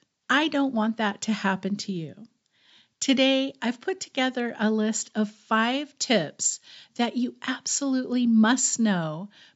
I don't want that to happen to you today i've put together a list of five tips that you absolutely must know